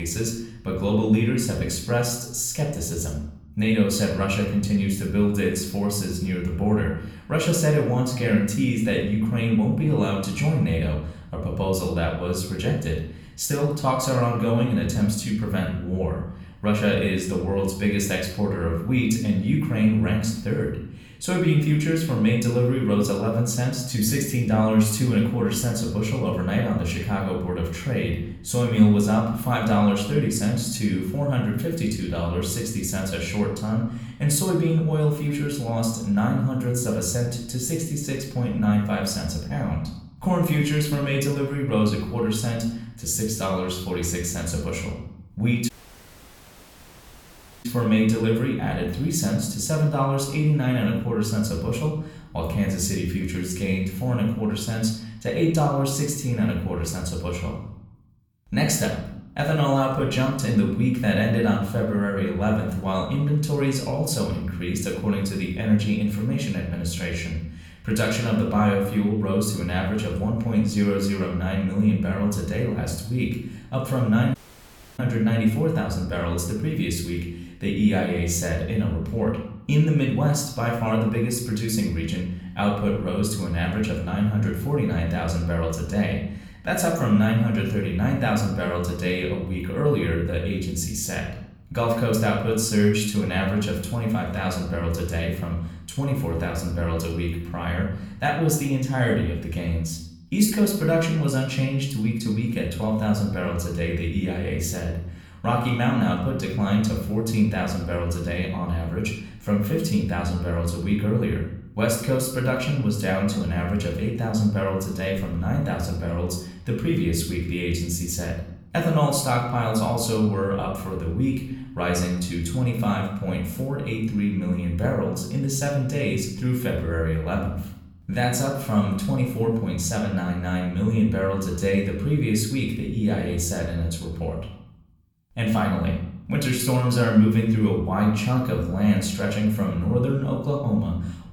but global leaders have expressed skepticism nato said russia continues to build its forces near the border. russia said it wants guarantees that ukraine won't be allowed to join nato, a proposal that was rejected. still, talks are ongoing in attempts to prevent war. russia is the world's biggest exporter of wheat, and ukraine ranks third. soybean futures for may delivery rose 11 cents to $16.25 a, a bushel overnight on the chicago board of trade. soy meal was up $5.30 to $452.60 a short ton, and soybean oil futures lost nine hundredths of a cent to 66.95 cents a pound. Corn futures for May delivery rose a quarter cent to $6.46 a bushel. Wheat for May delivery added three cents to $7.89 and a quarter cents a bushel, while Kansas City futures gained four and a quarter cents to $8.16 and a quarter cents a bushel. Next up. Ethanol output jumped in the week that ended on February eleventh, while inventories also increased according to the Energy Information Administration. Production of the biofuel rose to an average of one point zero zero nine million barrels a day last week, up from nine hundred ninety four thousand barrels the previous week, the EIA said in a report. In the Midwest, by far the biggest producing region, output rose to an average of 949,000 barrels a day. That's up from 939,000 barrels a day a week earlier, the agency said. Gulf Coast output surged to an average of 25,000 barrels a day from 24,000 barrels a week prior. That was the entirety of the gains. East Coast production was unchanged week to week at twelve thousand barrels a day, the EIA said. Rocky Mountain output declined to fourteen thousand barrels a day on average from fifteen thousand barrels a week earlier. West Coast production was down to an average of eight thousand barrels a day from nine thousand barrels the previous week, the agency said. Ethanol stockpiles also were up for the week, rising to twenty five point four eight three million barrels in the seven days through February eleventh. That's up from 24.799 million barrels a day the previous week, the EIA said in its report. And finally, "Winter storms are moving through a wide chunk of land stretching from northern Oklahoma